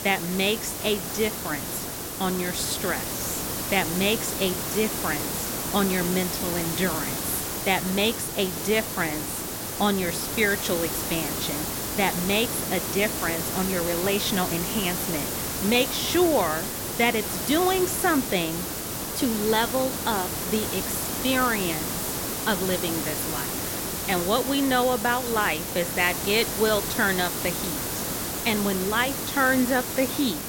that makes a difference on your stress, that makes a difference on your mental endurance, that makes a difference. On your spiritual expansion that makes a difference on your relational enhancement. Make sure that it's doing something to level up the experience of living this life. And what we know about life is that it will turn up the heat. And when life turns up the